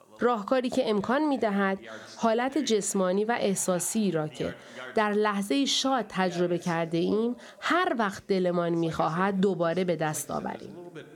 راهکاری که امکان می دهد حالت جسمانی و احساسی را که در لحظه شاد تجربه کرده ایم هر وقت دلمان می خواهد دوباره به دست آوریم.